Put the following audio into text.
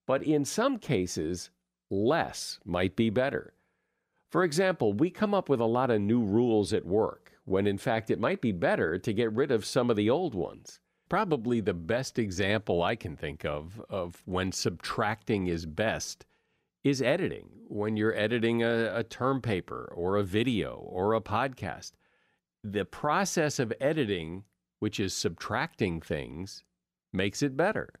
But in some cases, less might be better. For example, we come up with a lot of new rules at work when in fact it might be better to get rid of some of the old ones. Probably the best example I can think of of when subtracting is best is editing. When you're editing a, a term paper or a video or a podcast, the process of editing, which is subtracting things, makes it better.